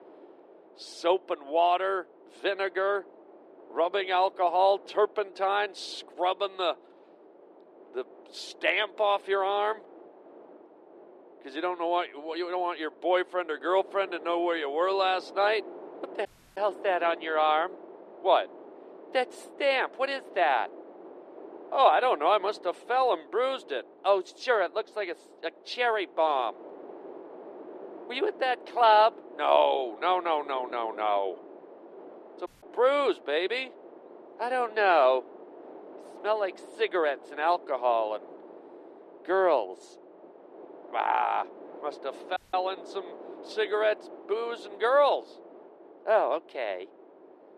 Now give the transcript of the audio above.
soap and water vinegar rubbing alcohol turpentine scrubbing the the stamp off your arm because you don't know what you don't want your boyfriend or girlfriend to know where you were last night what the hell's that on your arm what that stamp what is that Oh, I don't know. I must have fell and bruised it. Oh, sure. It looks like a, a cherry bomb. Were you at that club? No, no, no, no, no, no. It's a bruise, baby. I don't know. You smell like cigarettes and alcohol and girls. Ah, I must have fell in some cigarettes, booze, and girls. Oh, okay.